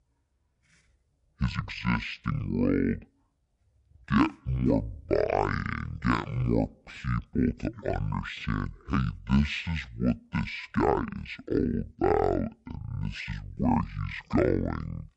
his existing world get more buy-in get more people to understand hey this is what this guy is all about and this is where he's going